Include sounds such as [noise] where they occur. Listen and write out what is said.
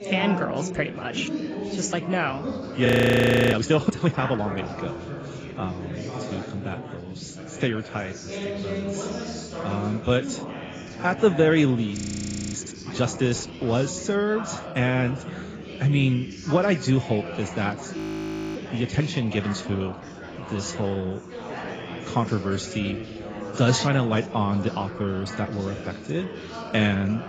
fangirls, pretty much. It's just like no, yeah, we still yeah. [laughs] definitely have a long way to go um, to combat those stereotypes and stigmas. Um, but at the very least, justice was served, and I mean, what I do hope is that the attention given to this whole controversy does shine a light on the authors that were affected, and